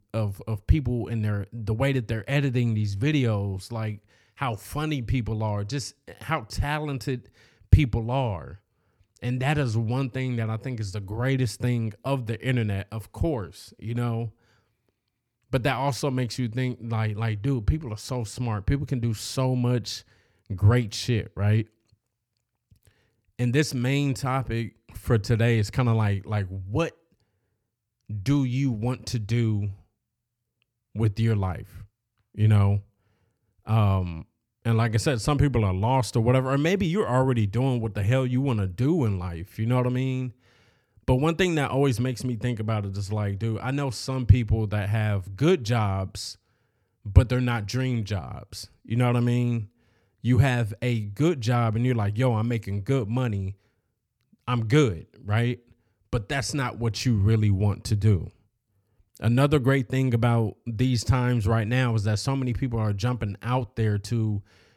of of people and their the way that they're editing these videos like how funny people are just how talented people are and that is one thing that I think is the greatest thing of the internet of course you know but that also makes you think like like dude people are so smart people can do so much great shit right and this main topic for today is kind of like, like, what do you want to do with your life? You know, um, and like I said, some people are lost or whatever, or maybe you're already doing what the hell you want to do in life. You know what I mean? But one thing that always makes me think about it is like, dude, I know some people that have good jobs, but they're not dream jobs. You know what I mean? you have a good job and you're like yo I'm making good money I'm good right but that's not what you really want to do another great thing about these times right now is that so many people are jumping out there to